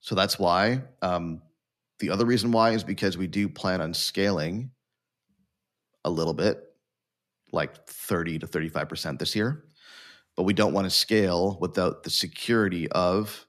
So that's why. Um, the other reason why is because we do plan on scaling a little bit, like 30 to 35% this year. But we don't want to scale without the security of